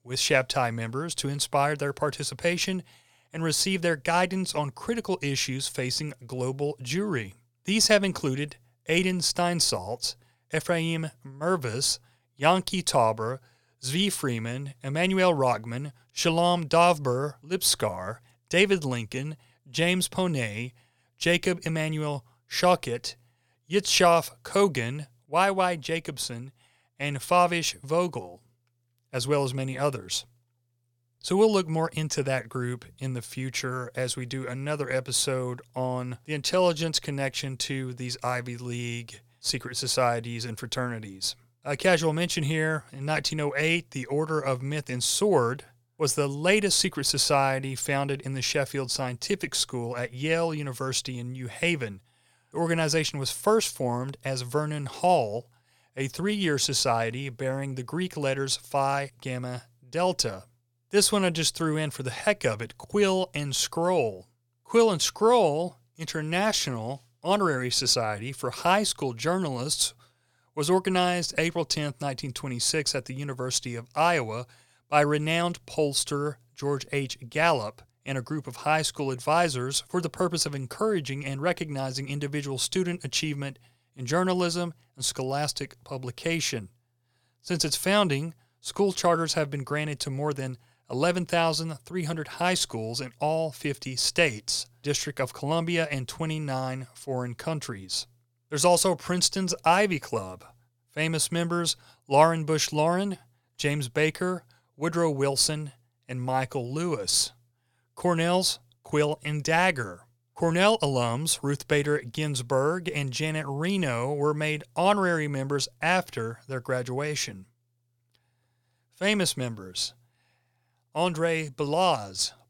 With Shabtai members to inspire their participation and receive their guidance on critical issues facing global Jewry. These have included Aidan Steinsaltz, Ephraim Mervis, Yankee Tauber, Zvi Freeman, Emanuel Rogman, Shalom Dovber Lipskar, David Lincoln, James Pone, Jacob Emanuel Schaukit, Yitzhov Kogan, Y.Y. Jacobson, and Favish Vogel. As well as many others. So we'll look more into that group in the future as we do another episode on the intelligence connection to these Ivy League secret societies and fraternities. A casual mention here in 1908, the Order of Myth and Sword was the latest secret society founded in the Sheffield Scientific School at Yale University in New Haven. The organization was first formed as Vernon Hall. A three year society bearing the Greek letters Phi, Gamma, Delta. This one I just threw in for the heck of it Quill and Scroll. Quill and Scroll International Honorary Society for High School Journalists was organized April 10, 1926, at the University of Iowa by renowned pollster George H. Gallup and a group of high school advisors for the purpose of encouraging and recognizing individual student achievement. In journalism and scholastic publication. Since its founding, school charters have been granted to more than 11,300 high schools in all 50 states, District of Columbia, and 29 foreign countries. There's also Princeton's Ivy Club, famous members Lauren Bush Lauren, James Baker, Woodrow Wilson, and Michael Lewis. Cornell's Quill and Dagger, Cornell alums Ruth Bader Ginsburg and Janet Reno were made honorary members after their graduation. Famous members Andre Bilaz,